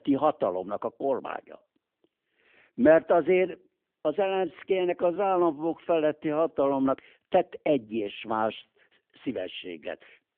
hatalomnak a kormánya. Mert azért a Zelenszkének az államok feletti hatalomnak tett egy és más szíveséget.